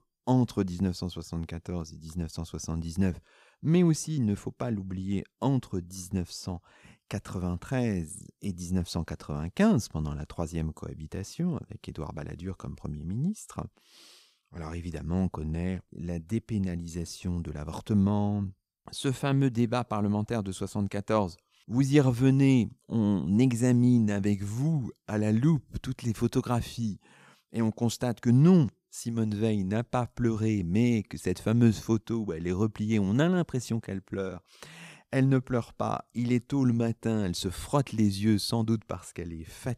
entre 1974 et 1979. Mais aussi, il ne faut pas l'oublier, entre 1993 et 1995, pendant la troisième cohabitation, avec Édouard Balladur comme Premier ministre, alors évidemment, on connaît la dépénalisation de l'avortement, ce fameux débat parlementaire de 1974, vous y revenez, on examine avec vous à la loupe toutes les photographies, et on constate que non. Simone Veil n'a pas pleuré, mais que cette fameuse photo où elle est repliée, on a l'impression qu'elle pleure. Elle ne pleure pas, il est tôt le matin, elle se frotte les yeux sans doute parce qu'elle est